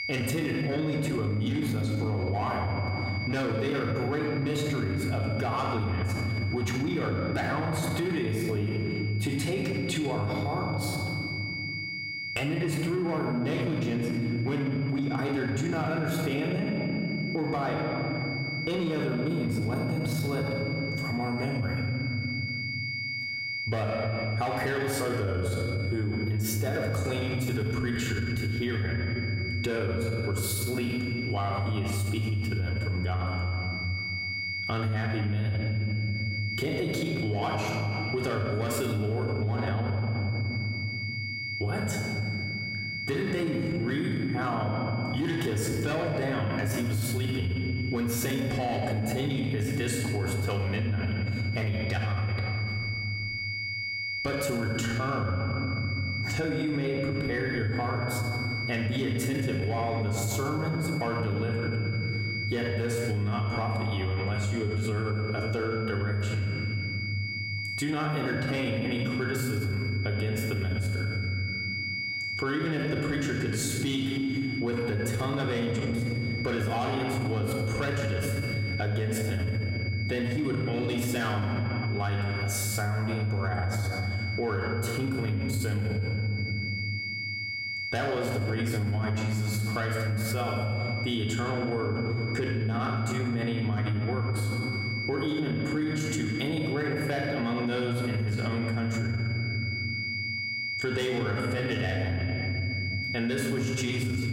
intended only to amuse us for a while. No, they are great mysteries of godliness which we are bound studiously to take to our hearts. And it is through our negligence when we either do not understand them or by any other means let them slip from our memory. But how careless are those who, instead of clinging to the preacher to hear him, doze or sleep while he is speaking to them from God? Unhappy men, can't they keep watch with our blessed Lord one hour? What? Didn't they read how Eutychus fell down as he was sleeping? When St. Paul continued his discourse till midnight and he died. But to return, though you may prepare your hearts and be attentive while the sermons are delivered, yet this will not profit you unless you observe a third direction. Do not entertain any criticism against the minister. For even if the preacher could speak with the tongue of angels, but his audience was prejudiced against him, then he would only sound like a sounding brass or a tinkling cymbal. That was the reason why Jesus Christ himself, the eternal word, could not do many mighty works or even preach to any great effect among those in his own country. For they were offended at him. And this was Jesus,